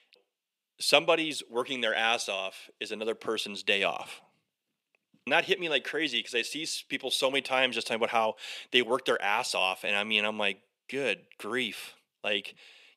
somebody's working their ass off is another person's day off. And that hit me like crazy because I see people so many times just talking about how they work their ass off. And I mean, I'm like, good grief. Like,